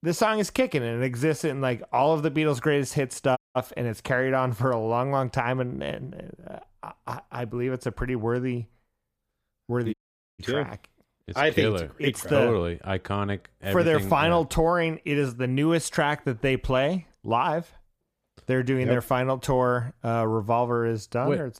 this song is kicking and it exists in like all of the beatles greatest hit stuff and it's carried on for a long long time and and uh, I, I believe it's a pretty worthy Worthy track. It's I killer. It's, it's the, totally iconic. For their final yeah. touring, it is the newest track that they play live. They're doing yep. their final tour. Uh, Revolver is done, Wait. or it's